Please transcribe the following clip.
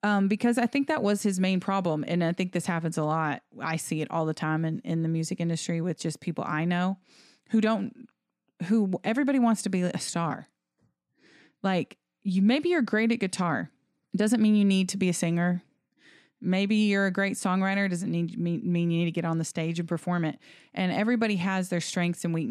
um because I think that was his main problem and I think this happens a lot. I see it all the time in in the music industry with just people I know who don't who everybody wants to be a star. Like you maybe you're great at guitar. It doesn't mean you need to be a singer. Maybe you're a great songwriter. Doesn't mean mean you need to get on the stage and perform it. And everybody has their strengths and